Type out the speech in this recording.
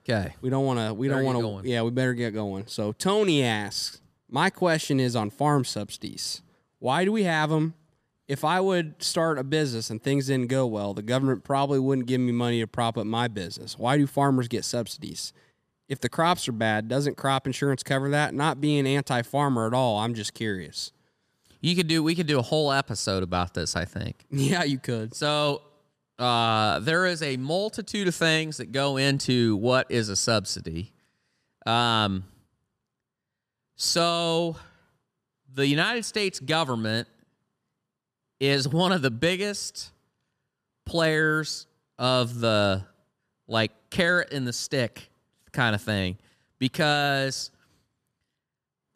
okay we don't want to we there don't want to yeah we better get going so tony asks my question is on farm subsidies why do we have them if i would start a business and things didn't go well the government probably wouldn't give me money to prop up my business why do farmers get subsidies if the crops are bad, doesn't crop insurance cover that? Not being anti-farmer at all, I'm just curious. You could do, we could do a whole episode about this. I think, yeah, you could. So, uh, there is a multitude of things that go into what is a subsidy. Um, so, the United States government is one of the biggest players of the like carrot and the stick kind of thing because